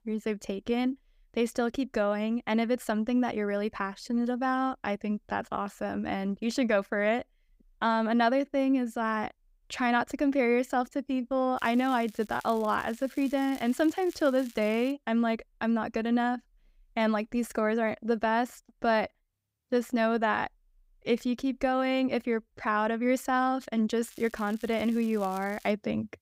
years they've taken. They still keep going, and if it's something that you're really passionate about, I think that's awesome, and you should go for it. Um, another thing is that try not to compare yourself to people. I know I did that a lot as a pre dent, and sometimes till this day I'm like I'm not good enough. And like these scores aren't the best, but just know that if you keep going, if you're proud of yourself and just you're confident in who you are, I think